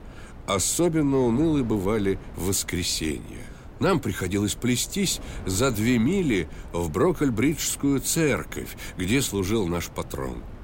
Особенно унылы бывали воскресенья. Нам приходилось плестись за две мили в Брокольбриджскую церковь, где служил наш патрон.